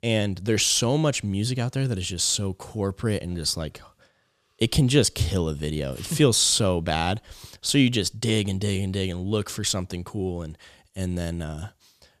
and there's so much music out there that is just so corporate and just like it can just kill a video it feels so bad so you just dig and dig and dig and look for something cool and and then uh